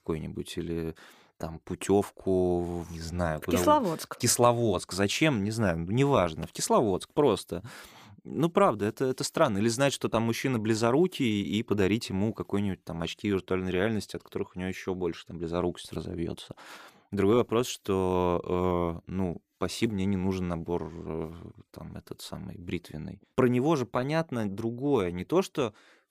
или там путевку не знаю в куда Кисловодск он... Кисловодск Зачем не знаю неважно в Кисловодск просто ну правда это это странно или знать что там мужчина близорукий и подарить ему какой-нибудь там очки виртуальной реальности от которых у него еще больше там близорукость разовьется другой вопрос что э, ну спасибо мне не нужен набор э, там этот самый бритвенный про него же понятно другое не то что